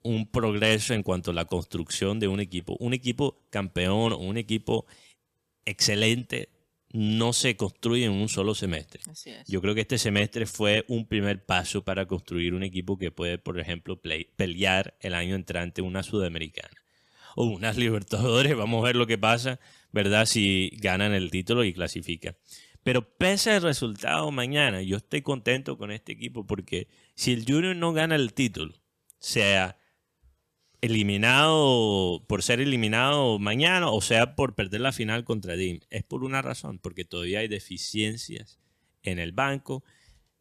un progreso en cuanto a la construcción de un equipo, un equipo campeón, un equipo excelente no se construye en un solo semestre. Así es. Yo creo que este semestre fue un primer paso para construir un equipo que puede, por ejemplo, play, pelear el año entrante una sudamericana o oh, unas libertadores, vamos a ver lo que pasa, ¿verdad? Si ganan el título y clasifican. Pero pese al resultado mañana, yo estoy contento con este equipo porque si el Junior no gana el título, sea Eliminado por ser eliminado mañana, o sea, por perder la final contra DIM, es por una razón, porque todavía hay deficiencias en el banco,